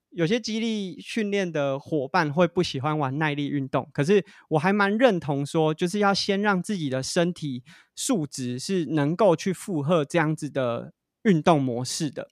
有些激励训练的伙伴会不喜欢玩耐力运动，可是我还蛮认同说，就是要先让自己的身体素质是能够去负荷这样子的运动模式的